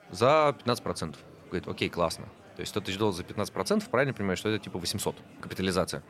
за 15%. Говорит, окей, классно. То есть 100 тысяч долларов за 15 процентов, правильно понимаешь, что это типа 800 капитализация.